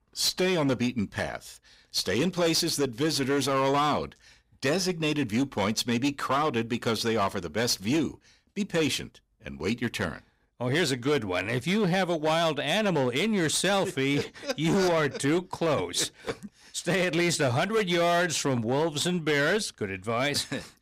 Stay on the beaten path, stay in places that visitors are allowed designated viewpoints may be crowded because they offer the best view be patient and wait your turn. oh here's a good one if you have a wild animal in your selfie you are too close stay at least a hundred yards from wolves and bears good advice